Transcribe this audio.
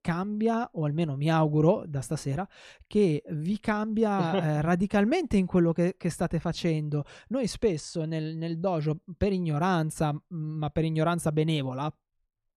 cambia o almeno mi auguro da stasera che vi cambia eh, radicalmente in quello che, che state facendo noi spesso nel, nel dojo per ignoranza ma per ignoranza benevola